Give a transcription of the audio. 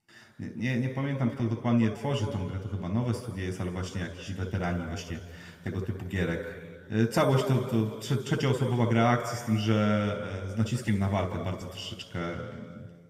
Nie, nie pamiętam, kto dokładnie tworzy tą grę. To chyba nowe studie jest, ale właśnie jakiś weterani właśnie tego typu gierek. Całość to, to trze- trzecioosobowa gra akcji, z tym, że z naciskiem na walkę bardzo troszeczkę...